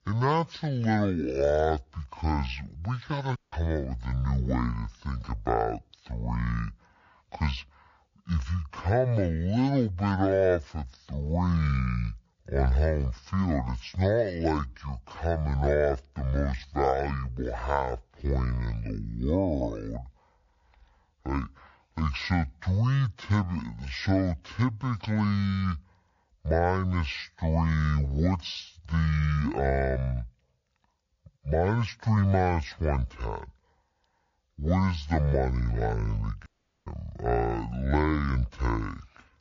and that's a little off because we got to come up with a new way to think about three because if you come a little bit off of three on home field it's not like you're coming off the most valuable half point in the world like, like so, three, so typically minus three what's the um, minus three minus 110 what is the money line in the game uh, lay and take